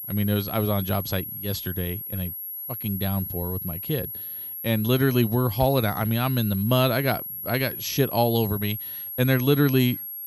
I mean, it was I was on a job site yesterday in a fucking downpour with my kid, and literally we're hauling out. I mean, I'm in the mud. I got I got shit all over me, and they're literally